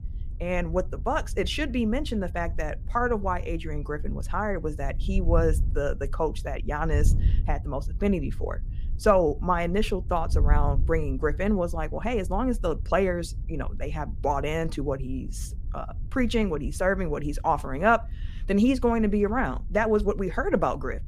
And with the Bucks, it should be mentioned the fact that part of why Adrian Griffin was hired was that he was the the coach that Giannis had the most affinity for. So my initial thoughts around bringing Griffin was like, well, hey, as long as the players, you know, they have bought into what he's uh, preaching, what he's serving, what he's offering up, then he's going to be around. That was what we heard about Griff